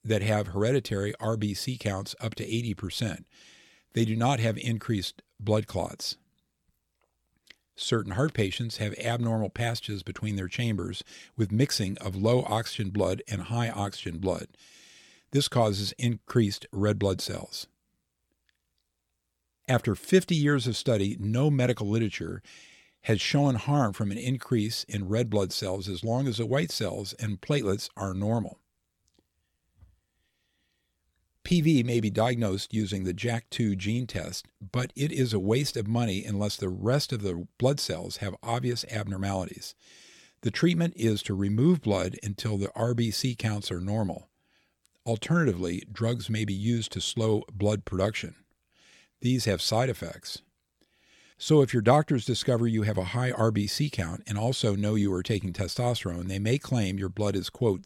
that have hereditary RBC counts up to 80%. They do not have increased blood clots. Certain heart patients have abnormal passages between their chambers with mixing of low oxygen blood and high oxygen blood. This causes increased red blood cells. After 50 years of study, no medical literature has shown harm from an increase in red blood cells as long as the white cells and platelets are normal. PV may be diagnosed using the JAK2 gene test, but it is a waste of money unless the rest of the blood cells have obvious abnormalities. The treatment is to remove blood until the RBC counts are normal. Alternatively, drugs may be used to slow blood production. These have side effects. So if your doctors discover you have a high RBC count and also know you are taking testosterone, they may claim your blood is,